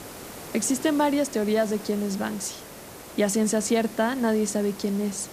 Existen varias teorías de quién es Banksy, y a ciencia cierta nadie sabe quién es,